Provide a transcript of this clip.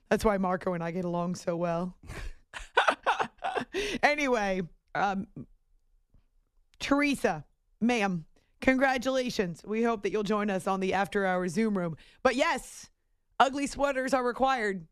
That's why Marco and I get along so well. anyway, um, Teresa, ma'am, congratulations. We hope that you'll join us on the after-hour Zoom room. But yes, ugly sweaters are required